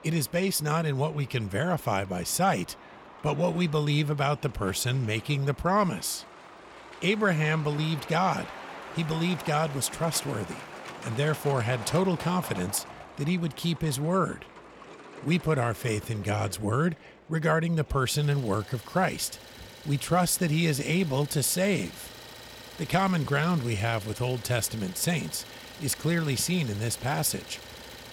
It is based not in what we can verify by sight, but what we believe about the person making the promise. Abraham believed God. He believed God was trustworthy, and therefore had total confidence that he would keep his word. We put our faith in God's word regarding the person and work of Christ. We trust that he is able to save. The common ground we have with Old Testament saints is clearly seen in this passage.